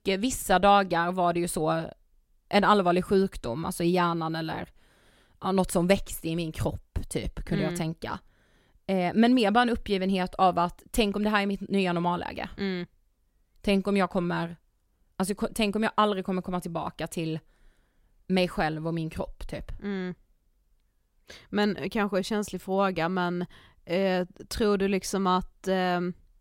vissa dagar var det ju så en allvarlig sjukdom, alltså i hjärnan eller ja, något som växte i min kropp typ, kunde mm. jag tänka. Eh, men mer bara en uppgivenhet av att tänk om det här är mitt nya normalläge. Mm. Tänk om jag kommer, alltså ko- tänk om jag aldrig kommer komma tillbaka till mig själv och min kropp typ. Mm. Men kanske en känslig fråga, men eh, tror du liksom att